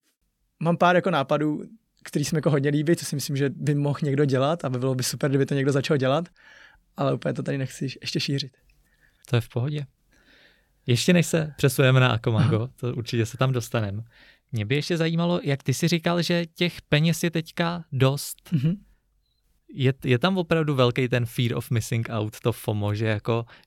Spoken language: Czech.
mám pár jako nápadů, který jsme jako hodně líbí, co si myslím, že by mohl někdo dělat a bylo by super, kdyby to někdo začal dělat, ale úplně to tady nechci ještě šířit. To je v pohodě. Ještě než se přesujeme na Akomago, to určitě se tam dostaneme. Mě by ještě zajímalo, jak ty si říkal, že těch peněz je teďka dost. Mm-hmm. Je, je, tam opravdu velký ten fear of missing out, to FOMO, že, jako,